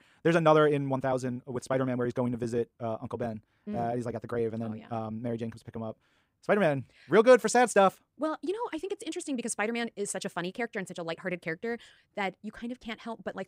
There's another in 1000 with Spider Man where he's going to visit uh, Uncle Ben. And mm. uh, he's, like, at the grave. And then oh, yeah. um, Mary Jane comes to pick him up. Spider-Man, real good for sad stuff. Well, you know, I think it's interesting because Spider-Man is such a funny character and such a lighthearted character that you kind of can't help but,